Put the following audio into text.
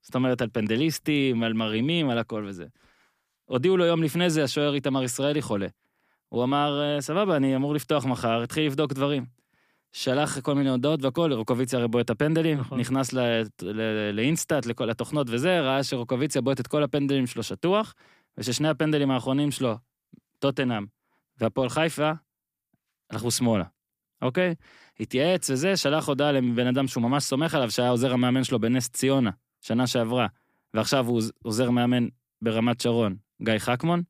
זאת אומרת על פנדליסטים, על מרימים, על הכל וזה. הודיעו לו יום לפני זה, השוער איתמר ישראלי חולה. הוא אמר, סבבה, אני אמור לפתוח מחר, התחיל לבדוק דברים. שלח כל מיני הודעות והכול, רוקוויציה הרי בועט את הפנדלים, נכון, נכנס לאינסטאט, לכל התוכנות וזה, ראה שרוקוויציה בועט את כל הפנדלים שלו שטוח, וששני הפנדלים האחרונים שלו, טוטנאם, אוקיי? Okay, התייעץ וזה, שלח הודעה לבן אדם שהוא ממש סומך עליו, שהיה עוזר המאמן שלו בנס ציונה, שנה שעברה, ועכשיו הוא עוזר מאמן ברמת שרון, גיא חכמון,